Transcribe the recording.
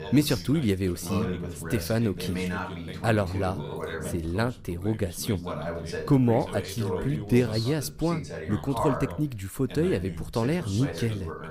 mais surtout il y avait aussi Stéphane Hawking. Alors là, c'est l'interrogation. Comment a t-il pu dérailler à ce point? Le contrôle technique du fauteuil avait pourtant l'air nickel,